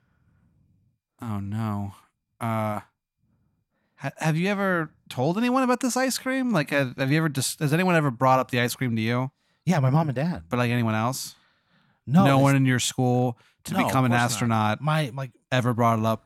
oh no uh ha- have you ever told anyone about this ice cream like have you ever just dis- has anyone ever brought up the ice cream to you yeah my mom and dad but like anyone else no, no one in your school to no, become an astronaut not. my like my- ever brought up